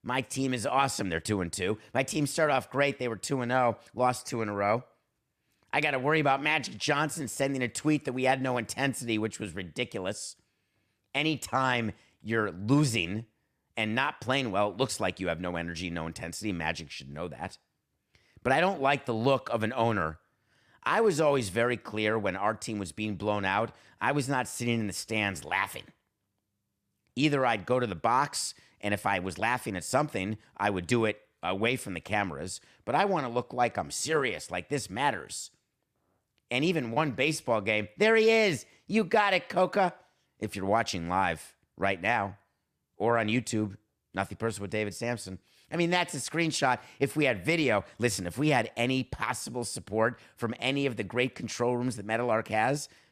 My team is awesome. They're two and two. My team started off great. They were two and zero, oh, lost two in a row." I got to worry about Magic Johnson sending a tweet that we had no intensity, which was ridiculous. Anytime you're losing and not playing well, it looks like you have no energy, no intensity. Magic should know that. But I don't like the look of an owner. I was always very clear when our team was being blown out, I was not sitting in the stands laughing. Either I'd go to the box, and if I was laughing at something, I would do it away from the cameras. But I want to look like I'm serious, like this matters and even one baseball game. There he is, you got it, Coca. If you're watching live right now or on YouTube, nothing personal, with David Sampson. I mean, that's a screenshot. If we had video, listen, if we had any possible support from any of the great control rooms that Metal Ark has,